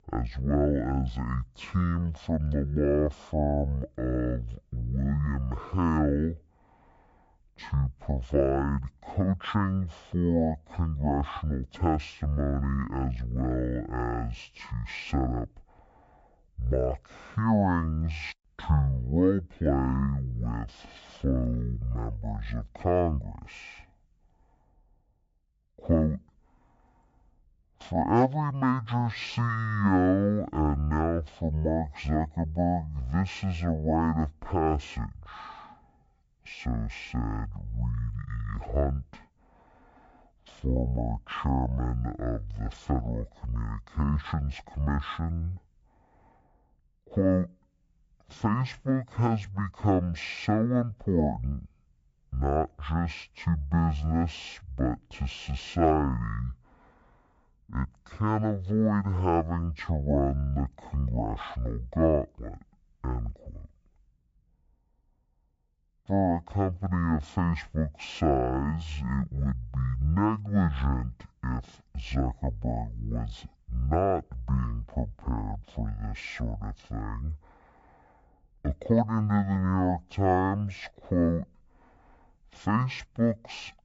as well as a team from the law firm of William Hale, to provide coaching for congressional testimony, as well as to set up mock hearings to role play with faux members of Congress. Quote For every major CEO, and now for Mark Zuckerberg, this is a rite of passage, so said Reed E. Hunt, former chairman of the Federal Communications Commission. Quote, Facebook has become so important, not just to business, but to society, it can't avoid having to run the congressional gauntlet, end quote. For a company of Facebook's size, it would be negligent if Zuckerberg was not being prepared for this sort of thing. According to the New York Times, quote, Facebook's